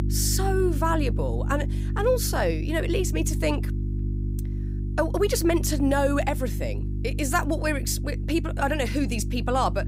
so valuable and and also you know it leads me to think are we just meant to know everything is that what we're people i don't know who these people are but